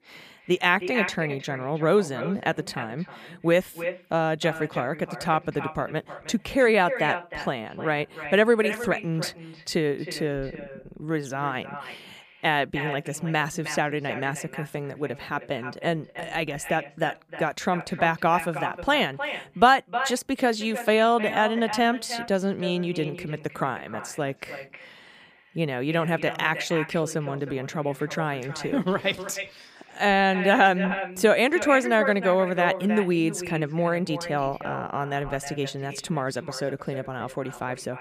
the acting attorney general, Rosen, at the time with uh, Jeffrey Clark at the top of the department to carry out that plan. Right. But everybody threatened to to resign at uh, being like this massive Saturday night massacre thing that would have happened. And I guess that that got Trump to back off of that plan. But just because you failed at an attempt doesn't mean you didn't commit the crime. That's like. You know, you don't have to actually kill someone to be in trouble for trying to, right? And um, so Andrew Torres and I are going to go over that in the weeds, kind of more in detail uh, on that investigation. That's tomorrow's episode of Clean Up on L forty five. So